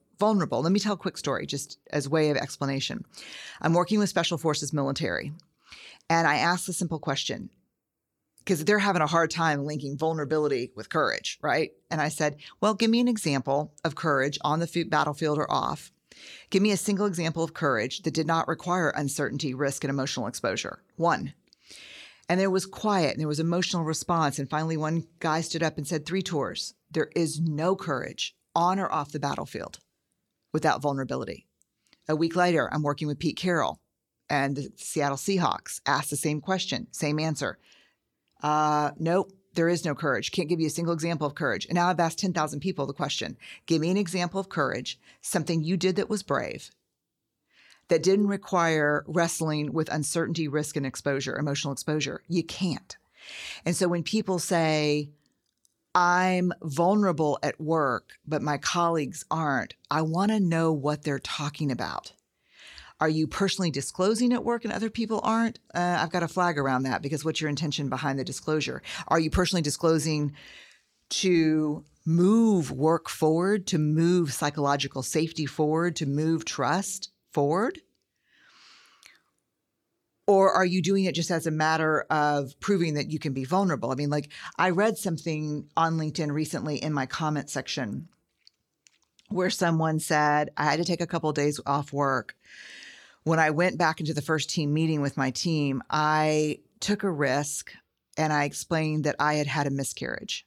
vulnerable. Let me tell a quick story, just as way of explanation. I'm working with special forces military, and I asked a simple question because they're having a hard time linking vulnerability with courage, right? And I said, "Well, give me an example of courage on the food battlefield or off. Give me a single example of courage that did not require uncertainty, risk, and emotional exposure. One." And there was quiet and there was emotional response. And finally, one guy stood up and said, Three tours, there is no courage on or off the battlefield without vulnerability. A week later, I'm working with Pete Carroll and the Seattle Seahawks, asked the same question, same answer. Uh, nope, there is no courage. Can't give you a single example of courage. And now I've asked 10,000 people the question Give me an example of courage, something you did that was brave. That didn't require wrestling with uncertainty, risk, and exposure, emotional exposure. You can't. And so when people say, I'm vulnerable at work, but my colleagues aren't, I wanna know what they're talking about. Are you personally disclosing at work and other people aren't? Uh, I've got a flag around that because what's your intention behind the disclosure? Are you personally disclosing to move work forward, to move psychological safety forward, to move trust? forward or are you doing it just as a matter of proving that you can be vulnerable i mean like i read something on linkedin recently in my comment section where someone said i had to take a couple of days off work when i went back into the first team meeting with my team i took a risk and i explained that i had had a miscarriage